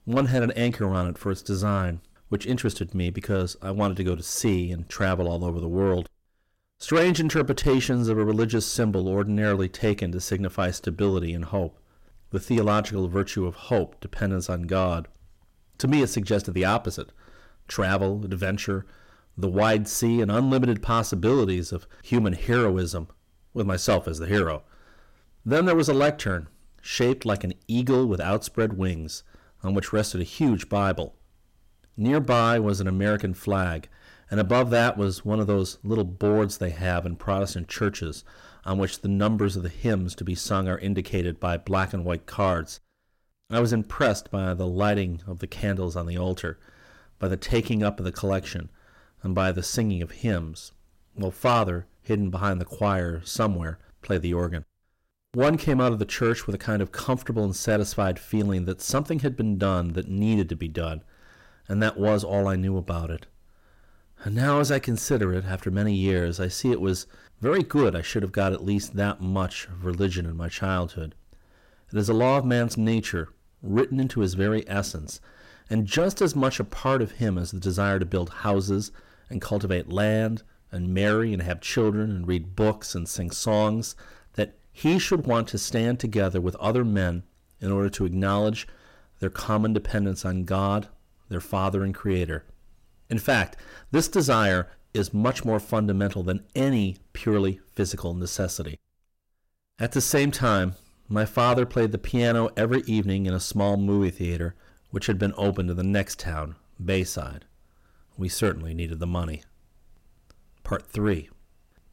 One had an anchor on it for its design, which interested me because I wanted to go to sea and travel all over the world. Strange interpretations of a religious symbol ordinarily taken to signify stability and hope, the theological virtue of hope, dependence on God. To me it suggested the opposite travel, adventure, the wide sea, and unlimited possibilities of human heroism, with myself as the hero. Then there was a lectern, shaped like an eagle with outspread wings, on which rested a huge Bible. Nearby was an American flag. And above that was one of those little boards they have in Protestant churches, on which the numbers of the hymns to be sung are indicated by black and white cards. I was impressed by the lighting of the candles on the altar, by the taking up of the collection, and by the singing of hymns, while father, hidden behind the choir somewhere, played the organ. One came out of the church with a kind of comfortable and satisfied feeling that something had been done that needed to be done, and that was all I knew about it. And now, as I consider it, after many years, I see it was very good I should have got at least that much of religion in my childhood. It is a law of man's nature, written into his very essence, and just as much a part of him as the desire to build houses, and cultivate land, and marry, and have children, and read books, and sing songs, that he should want to stand together with other men in order to acknowledge their common dependence on God, their Father and Creator. In fact, this desire is much more fundamental than any purely physical necessity. At the same time, my father played the piano every evening in a small movie theater which had been opened in the next town, Bayside. We certainly needed the money. Part three.